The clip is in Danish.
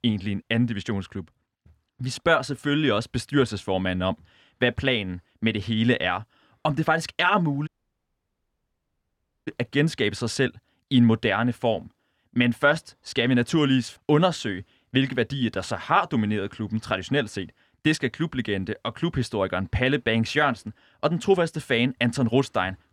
egentlig en anden divisionsklub? Vi spørger selvfølgelig også bestyrelsesformanden om, hvad planen med det hele er, om det faktisk er muligt at genskabe sig selv i en moderne form. Men først skal vi naturligvis undersøge, hvilke værdier, der så har domineret klubben traditionelt set. Det skal klublegende og klubhistorikeren Palle Banks Jørgensen og den trofaste fan Anton Rostein